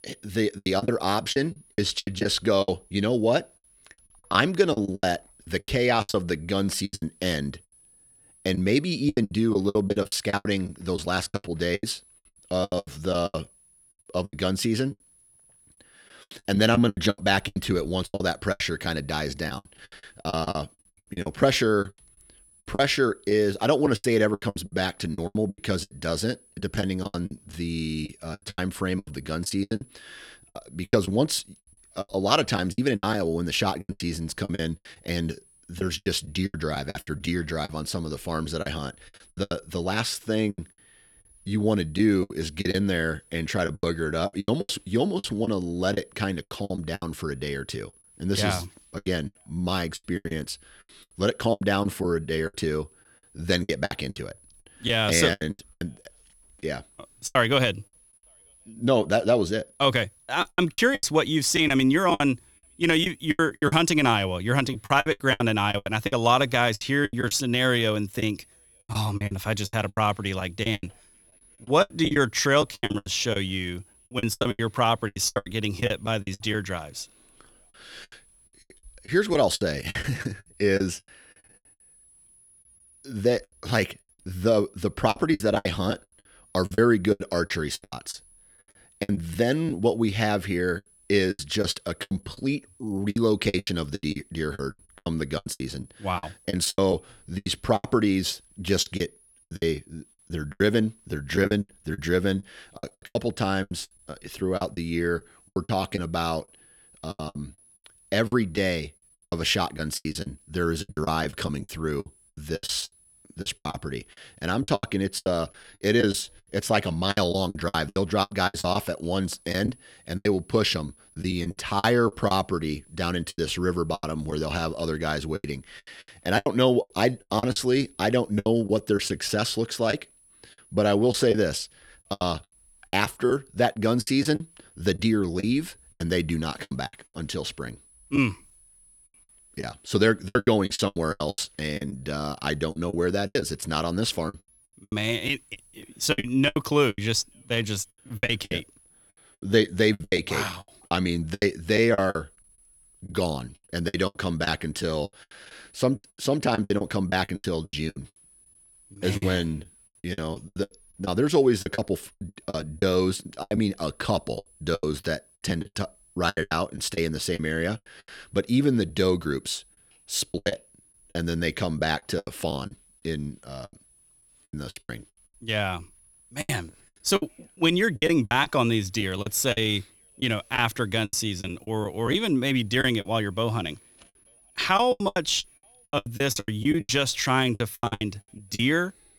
The, the other option is to just go you know what i'm gonna let the chaos of the gun season end and maybe even do a little bit of scouting those last couple of days of the of the gun season and then i'm gonna jump back into it once all that pressure kind of dies down uh, you know pressure pressure is I don't want to say it ever comes back to normal because it doesn't depending on the uh, time frame of the gun season uh, because once a, a lot of times even in Iowa when the shotgun seasons come in and there's just deer drive after deer drive on some of the farms that I hunt, the the last thing you want to do is get in there and try to bugger it up. you almost you almost want to let it kind of calm down for a day or two. And this yeah. is again my experience. Let it calm down for a day or two, then get back into it. Yeah. So and and yeah. Sorry. Go ahead. No, that that was it. Okay. I'm curious what you've seen. I mean, you're on, you know, you you're you're hunting in Iowa. You're hunting private ground in Iowa, and I think a lot of guys hear your scenario and think, Oh man, if I just had a property like Dan. What do your trail cameras show you when some of your properties start getting hit by these deer drives? Here's what I'll say is that like the the properties that I hunt are very good archery spots and then what we have here is just a complete relocation of the deer herd come the gun season Wow and so these properties just get they they're driven they're driven they're driven uh, a couple times uh, throughout the year we're talking about um, every day, of a shotgun season, there is a drive coming through this, this property. And I'm talking, it's a, it is, it's like a mile long drive. They'll drop guys off at one end and they will push them the entire property down into this river bottom where they'll have other guys waiting. And I don't know. I honestly, I don't know what their success looks like, but I will say this, uh, after that gun season, the deer leave and they do not come back until spring. Mm yeah so they're they're going somewhere else and uh, i don't know where that is it's not on this farm man it, it, so no clue you just they just vacate yeah. they they vacate wow. i mean they they are gone and they don't come back until some sometimes they don't come back until june man. is when you know the now there's always a couple uh, does i mean a couple does that tend to t- ride it out and stay in the same area but even the doe groups split, and then they come back to fawn in uh, in the spring. Yeah, man. So when you're getting back on these deer, let's say you know after gun season, or or even maybe during it while you're bow hunting, how much of this are you just trying to find deer,